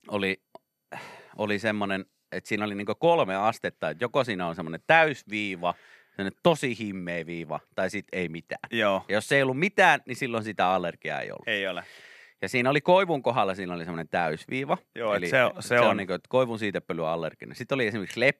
oli, oli semmoinen, että siinä oli niin kolme astetta, että joko siinä on semmoinen täysviiva, semmoinen tosi himmeä viiva, tai sit ei mitään. Joo. Ja jos se ei ollut mitään, niin silloin sitä allergiaa ei ollut. Ei ole. Ja siinä oli koivun kohdalla siinä oli semmoinen täysviiva. Joo, eli et se, on. Se et on. Se on niin kuin, että koivun siitepöly allerginen. Sitten oli esimerkiksi